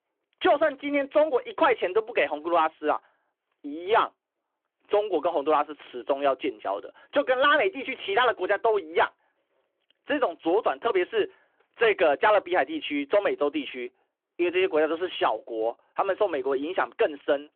就算今天中国一块钱都不给洪都拉斯啊，一样，中国跟洪都拉斯始终要建交的，就跟拉美地区其他的国家都一样。这种左转，特别是这个加勒比海地区、中美洲地区。因为这些国家都是小国，他们受美国影响更深